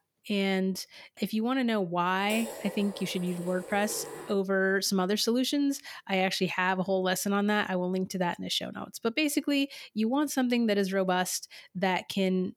and if you want to know why i think you should use wordpress over some other solutions i actually have a whole lesson on that i will link to that in the show notes but basically you want something that is robust that can